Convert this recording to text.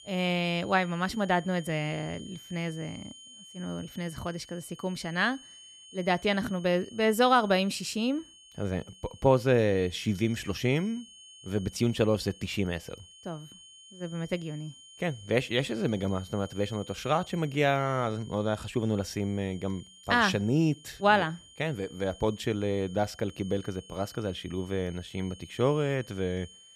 וואי, ממש מדדנו את זה לפני איזה, עשינו לפני איזה חודש כזה סיכום, שנה. לדעתי, אנחנו באזור ה-40-60. אז פה זה 70-30, ובציון שלוש זה 90-10. טוב, זה באמת הגיוני. כן, ויש איזה מגמה, זאת אומרת, ויש לנו את אשרת שמגיעה, עוד היה חשוב לנו לשים גם פרשנית. וואלה. כן, והפוד של דסקל קיבל כזה פרס כזה על שילוב נשים בתקשורת,